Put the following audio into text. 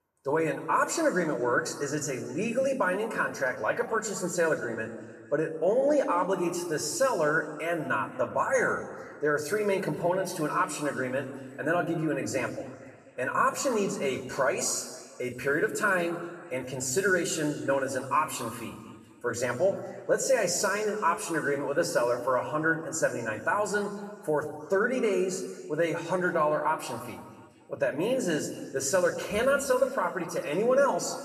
The way an option agreement works is it's a legally binding contract like a purchase and sale agreement, but it only obligates the seller and not the buyer. There are three main components to an option agreement. And then I'll give you an example. An option needs a price, a period of time and consideration known as an option fee. For example, let's say I sign an option agreement with a seller for $179,000 for 30 days with a $100 option fee. What that means is the seller cannot sell the property to anyone else